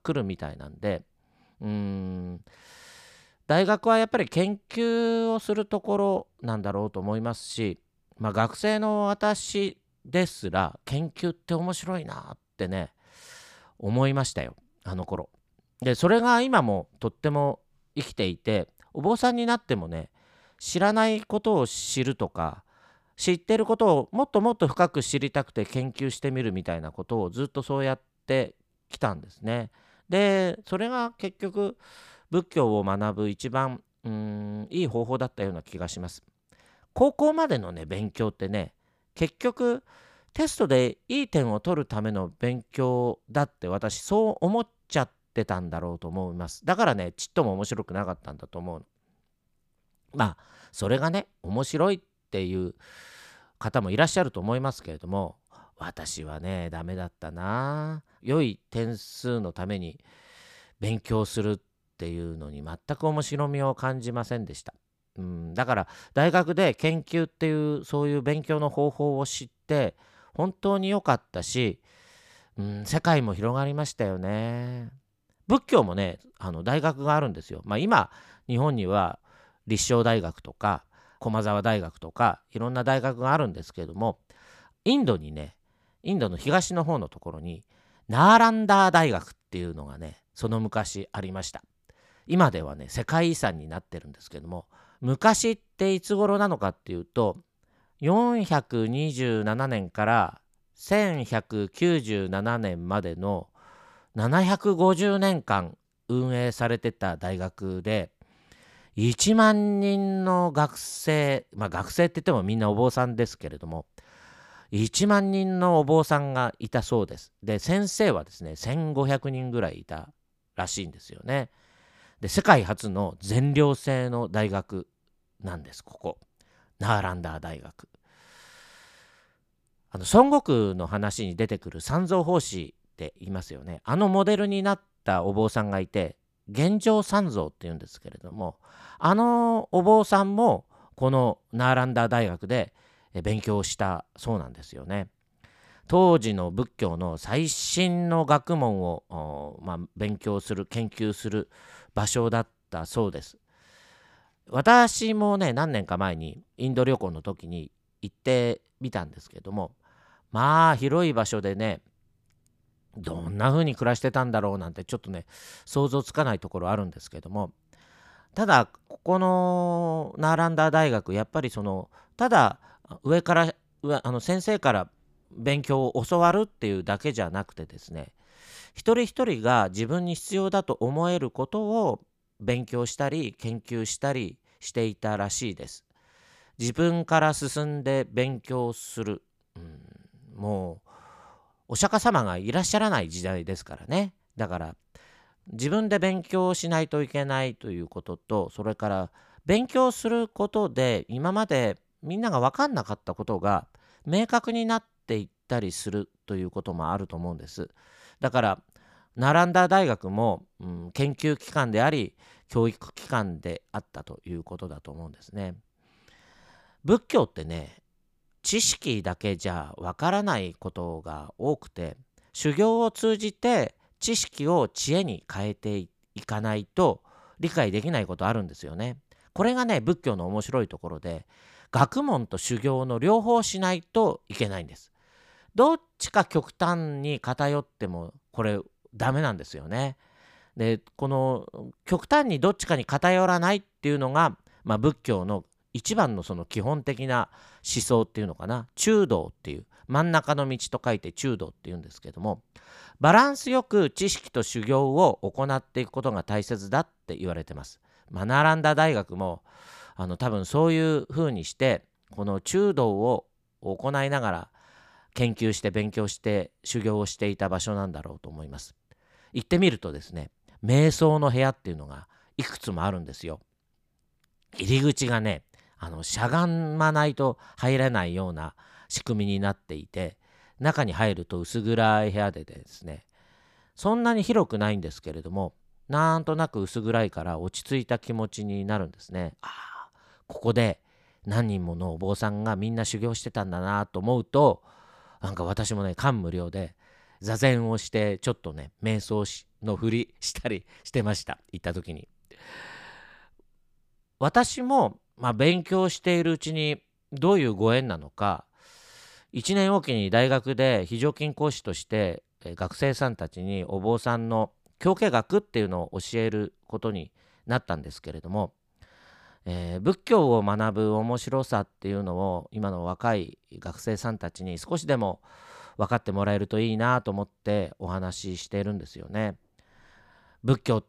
来るみたいなんでうん大学はやっぱり研究をするところなんだろうと思いますし、まあ、学生の私ですら研究って面白いなってね思いましたよあの頃でそれが今もとっても生きていて、いお坊さんになってもね知らないことを知るとか知っていることをもっともっと深く知りたくて研究してみるみたいなことをずっとそうやってきたんですね。でそれが結局仏教を学ぶ一番いい方法だったような気がします。高校までのね勉強ってね結局テストでいい点を取るための勉強だって私そう思っちゃったてたんだろうと思いますだからねちっとも面白くなかったんだと思うまあそれがね面白いっていう方もいらっしゃると思いますけれども私はねダメだったな良い点数のために勉強するっていうのに全く面白みを感じませんでしたうん、だから大学で研究っていうそういう勉強の方法を知って本当に良かったしうん世界も広がりましたよね仏教も、ね、あの大学があるんですよ、まあ、今日本には立正大学とか駒沢大学とかいろんな大学があるんですけどもインドにねインドの東の方のところに今ではね世界遺産になってるんですけども昔っていつ頃なのかっていうと427年から1197年までの750年間運営されてた大学で1万人の学生まあ学生って言ってもみんなお坊さんですけれども1万人のお坊さんがいたそうですで先生はですね1,500人ぐらいいたらしいんですよねで世界初の全寮制の大学なんですここナーランダー大学あの孫悟空の話に出てくる三蔵法師って言いますよねあのモデルになったお坊さんがいて玄状三蔵っていうんですけれどもあのお坊さんもこのナーランダ大学でで勉強したそうなんですよね当時の仏教の最新の学問を、まあ、勉強する研究する場所だったそうです。私もね何年か前にインド旅行の時に行ってみたんですけどもまあ広い場所でねどんなふうに暮らしてたんだろうなんてちょっとね想像つかないところあるんですけどもただここのナーランダー大学やっぱりそのただ上から上あの先生から勉強を教わるっていうだけじゃなくてですね一人一人が自分に必要だと思えることを勉強したり研究したりしていたらしいです。自分から進んで勉強するうんもうお釈迦様がいらっしゃらない時代ですからねだから自分で勉強しないといけないということとそれから勉強することで今までみんなが分かんなかったことが明確になっていったりするということもあると思うんですだから並んだ大学も、うん、研究機関であり教育機関であったということだと思うんですね仏教ってね知識だけじゃわからないことが多くて、修行を通じて知識を知恵に変えていかないと理解できないことあるんですよね。これがね、仏教の面白いところで、学問と修行の両方をしないといけないんです。どっちか極端に偏っても、これダメなんですよね。で、この極端にどっちかに偏らないっていうのが、まあ仏教の一番のその基本的な。思想っていうのかな中道っていう真ん中の道と書いて中道っていうんですけどもバランスよく知識と修行を行っていくことが大切だって言われてますマナーランダ大学もあの多分そういう風にしてこの中道を行いながら研究して勉強して修行をしていた場所なんだろうと思います。行っっててみるるとでですすねね瞑想のの部屋いいうのががくつもあるんですよ入り口が、ねあのしゃがんまないと入れないような仕組みになっていて中に入ると薄暗い部屋でですねそんなに広くないんですけれどもなんとなく薄暗いから落ち着いた気持ちになるんですねああここで何人ものお坊さんがみんな修行してたんだなと思うとなんか私もね感無量で座禅をしてちょっとね瞑想のふりしたりしてました行った時に。私もまあ、勉強しているうちにどういうご縁なのか1年おきに大学で非常勤講師として学生さんたちにお坊さんの教科学っていうのを教えることになったんですけれどもえ仏教を学ぶ面白さっていうのを今の若い学生さんたちに少しでも分かってもらえるといいなと思ってお話ししているんですよね。仏教